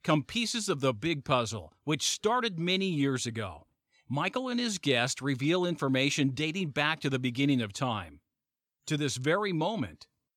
come pieces of the big puzzle, which started many years ago. Michael and his guests reveal information dating back to the beginning of time. To this very moment,